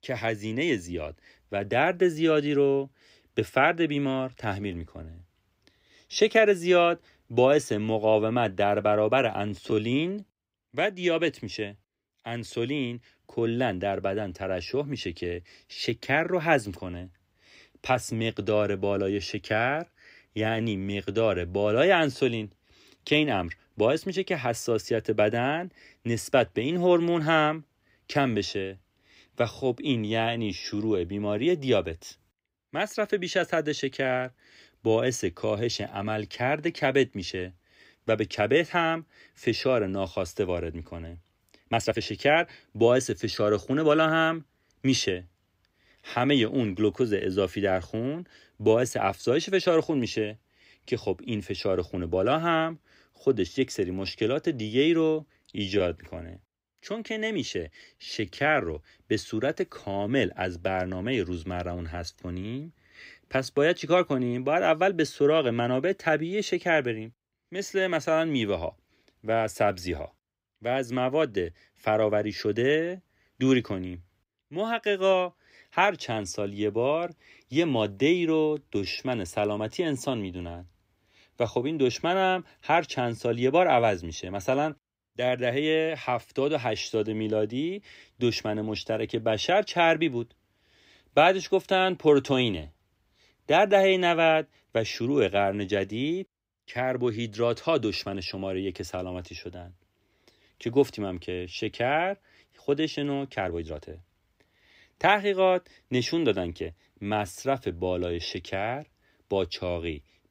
که هزینه زیاد و درد زیادی رو به فرد بیمار تحمیل میکنه شکر زیاد باعث مقاومت در برابر انسولین و دیابت میشه انسولین کلا در بدن ترشح میشه که شکر رو هضم کنه پس مقدار بالای شکر یعنی مقدار بالای انسولین که این امر باعث میشه که حساسیت بدن نسبت به این هورمون هم کم بشه و خب این یعنی شروع بیماری دیابت مصرف بیش از حد شکر باعث کاهش عمل کرد کبد میشه و به کبد هم فشار ناخواسته وارد میکنه مصرف شکر باعث فشار خون بالا هم میشه همه اون گلوکوز اضافی در خون باعث افزایش فشار خون میشه که خب این فشار خون بالا هم خودش یک سری مشکلات دیگه ای رو ایجاد میکنه چون که نمیشه شکر رو به صورت کامل از برنامه روزمرمون حذف کنیم پس باید چیکار کنیم باید اول به سراغ منابع طبیعی شکر بریم مثل مثلا میوه ها و سبزی ها و از مواد فراوری شده دوری کنیم محققا هر چند سال یه بار یه ماده ای رو دشمن سلامتی انسان میدونن و خب این هم هر چند سال یه بار عوض میشه مثلا در دهه هفتاد و هشتاد میلادی دشمن مشترک بشر چربی بود بعدش گفتن پروتئینه. در دهه نوت و شروع قرن جدید کربوهیدرات ها دشمن شماره یک سلامتی شدن که گفتیمم که شکر خودش نوع کربوهیدراته تحقیقات نشون دادن که مصرف بالای شکر با چاقی